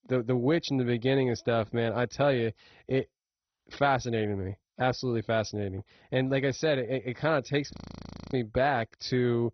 the the witch in the beginning and stuff man i tell you it fascinated me absolutely fascinating and like i said it, it kind of takes me back to